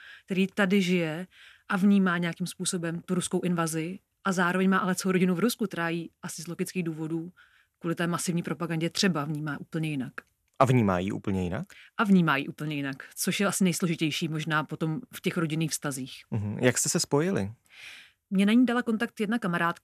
který tady žije a vnímá nějakým způsobem tu ruskou invazi. A zároveň má ale celou rodinu v Rusku, která asi z logických důvodů kvůli té masivní propagandě třeba vnímá úplně jinak. A vnímají úplně jinak? A vnímají úplně jinak, což je asi nejsložitější možná potom v těch rodinných vztazích. Uh-huh. Jak jste se spojili? Mě na ní dala kontakt jedna